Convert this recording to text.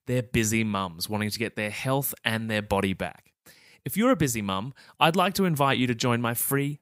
They're busy mums wanting to get their health and their body back. If you're a busy mum, I'd like to invite you to join my free